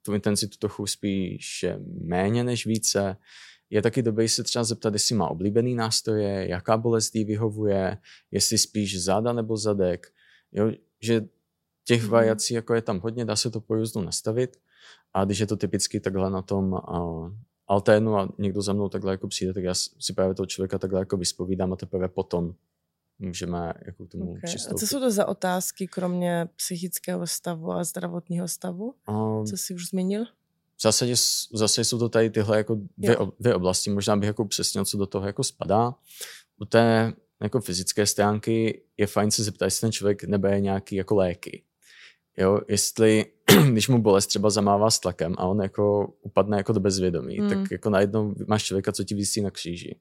tu intenzitu trochu spíš méně než více. Je taky dobré se třeba zeptat, jestli má oblíbený nástroje, jaká bolest jí vyhovuje, jestli spíš záda nebo zadek. Jo, že těch hmm. variací jako je tam hodně, dá se to po nastavit. A když je to typicky takhle na tom uh, alternu a někdo za mnou takhle jako přijde, tak já si právě toho člověka takhle jako vyspovídám a teprve potom Můžeme k jako tomu okay. přistoupit. A co jsou to za otázky, kromě psychického stavu a zdravotního stavu? Um, co jsi už zmínil? V Zase zásadě, v zásadě jsou to tady tyhle jako dvě, dvě oblasti, možná bych jako přesně co do toho jako spadá. U té jako fyzické stránky je fajn se zeptat, jestli ten člověk nebe jako léky. Jo, jestli když mu bolest třeba zamává s tlakem a on jako upadne jako do bezvědomí, mm. tak jako najednou máš člověka, co ti vysí na kříži.